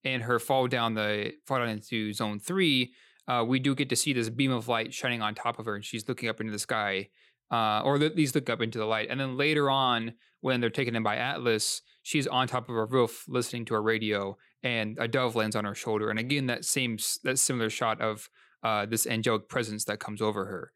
and her fall down the fall down into Zone Three, uh, we do get to see this beam of light shining on top of her, and she's looking up into the sky. Uh, or the, these look up into the light, and then later on, when they're taken in by Atlas, she's on top of a roof listening to a radio, and a dove lands on her shoulder. And again, that same that similar shot of uh, this angelic presence that comes over her.